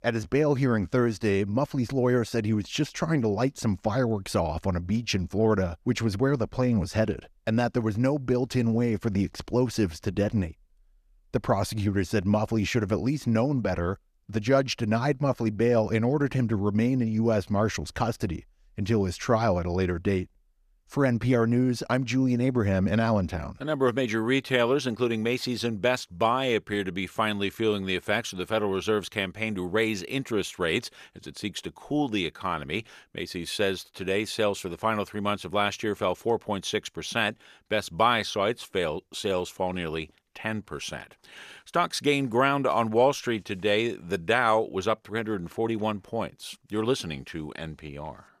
At his bail hearing Thursday, Muffley's lawyer said he was just trying to light some fireworks off on a beach in Florida, which was where the plane was headed and that there was no built in way for the explosives to detonate the prosecutor said muffley should have at least known better the judge denied muffley bail and ordered him to remain in u s marshals custody until his trial at a later date for NPR News, I'm Julian Abraham in Allentown. A number of major retailers, including Macy's and Best Buy, appear to be finally feeling the effects of the Federal Reserve's campaign to raise interest rates as it seeks to cool the economy. Macy's says today sales for the final three months of last year fell 4.6 percent. Best Buy saw its sales fall nearly 10 percent. Stocks gained ground on Wall Street today. The Dow was up 341 points. You're listening to NPR.